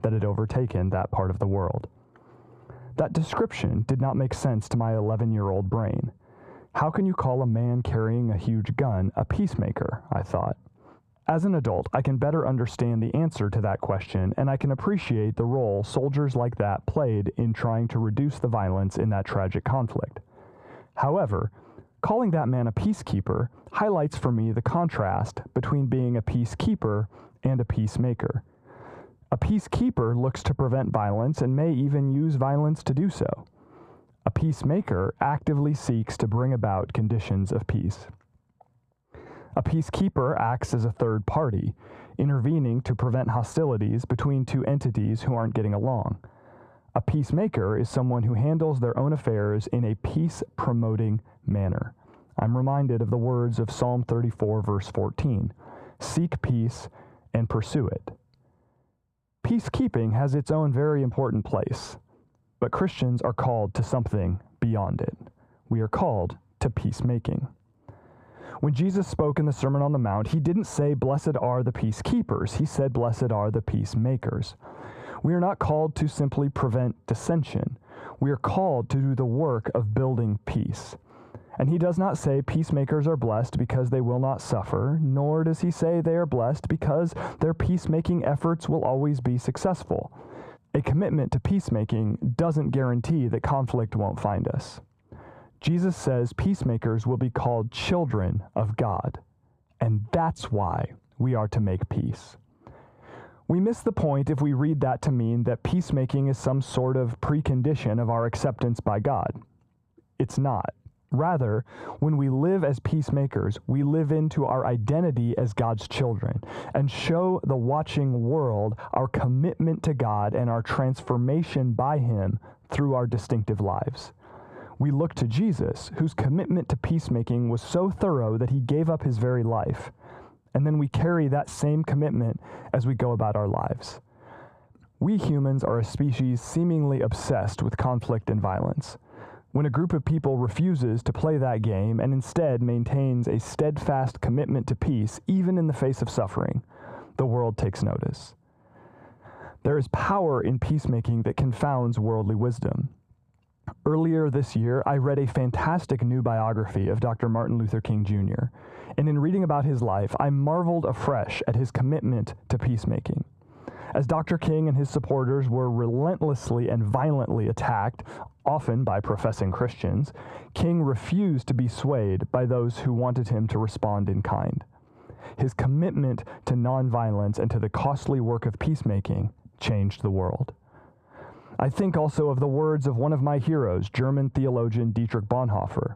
that had overtaken that part of the world. That description did not make sense to my 11 year old brain. How can you call a man carrying a huge gun a peacemaker? I thought. As an adult, I can better understand the answer to that question, and I can appreciate the role soldiers like that played in trying to reduce the violence in that tragic conflict. However, Calling that man a peacekeeper highlights for me the contrast between being a peacekeeper and a peacemaker. A peacekeeper looks to prevent violence and may even use violence to do so. A peacemaker actively seeks to bring about conditions of peace. A peacekeeper acts as a third party, intervening to prevent hostilities between two entities who aren't getting along. A peacemaker is someone who handles their own affairs in a peace promoting manner. I'm reminded of the words of Psalm 34, verse 14 Seek peace and pursue it. Peacekeeping has its own very important place, but Christians are called to something beyond it. We are called to peacemaking. When Jesus spoke in the Sermon on the Mount, he didn't say, Blessed are the peacekeepers. He said, Blessed are the peacemakers. We are not called to simply prevent dissension, we are called to do the work of building peace. And he does not say peacemakers are blessed because they will not suffer, nor does he say they are blessed because their peacemaking efforts will always be successful. A commitment to peacemaking doesn't guarantee that conflict won't find us. Jesus says peacemakers will be called children of God, and that's why we are to make peace. We miss the point if we read that to mean that peacemaking is some sort of precondition of our acceptance by God. It's not. Rather, when we live as peacemakers, we live into our identity as God's children and show the watching world our commitment to God and our transformation by Him through our distinctive lives. We look to Jesus, whose commitment to peacemaking was so thorough that He gave up His very life. And then we carry that same commitment as we go about our lives. We humans are a species seemingly obsessed with conflict and violence. When a group of people refuses to play that game and instead maintains a steadfast commitment to peace, even in the face of suffering, the world takes notice. There is power in peacemaking that confounds worldly wisdom. Earlier this year, I read a fantastic new biography of Dr. Martin Luther King Jr., and in reading about his life, I marveled afresh at his commitment to peacemaking. As Dr. King and his supporters were relentlessly and violently attacked, Often by professing Christians, King refused to be swayed by those who wanted him to respond in kind. His commitment to nonviolence and to the costly work of peacemaking changed the world. I think also of the words of one of my heroes, German theologian Dietrich Bonhoeffer,